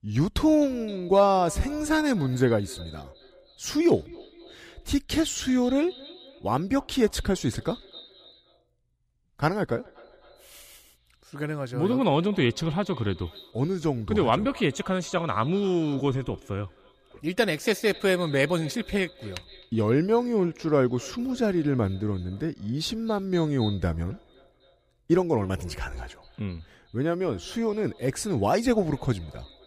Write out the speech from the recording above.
유통과 생산의 문제가 있습니다. 수요, 티켓 수요를 완벽히 예측할 수 있을까? 가능할까요? 불가능하죠. 모든 건 어느 정도 예측을 하죠, 그래도 어느 정도. 근데 하죠. 완벽히 예측하는 시장은 아무곳에도 없어요. 일단 XSFM은 매번 실패했고요. 10명이 올줄 알고 20자리를 만들었는데 20만 명이 온다면 이런 건 얼마든지 가능하죠. 음. 왜냐면 하 수요는 x는 y 제곱으로 커집니다.